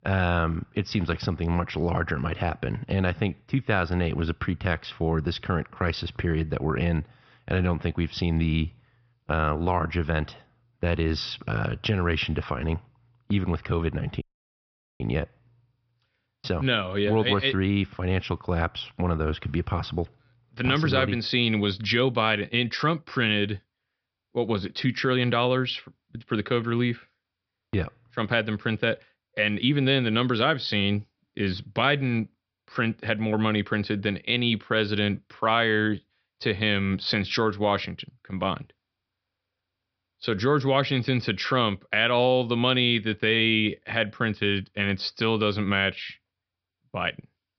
it seems like something much larger might happen. And I think 2008 was a pretext for this current crisis period that we're in. And I don't think we've seen the uh, large event that is uh, generation defining, even with COVID nineteen yet. So, no, yeah, World it, War Three, financial collapse, one of those could be a possible. The numbers possibility. I've been seeing was Joe Biden and Trump printed. What was it? Two trillion dollars for the COVID relief. Yeah, Trump had them print that, and even then, the numbers I've seen is Biden print had more money printed than any president prior to him since George Washington combined. So George Washington to Trump, add all the money that they had printed, and it still doesn't match Biden.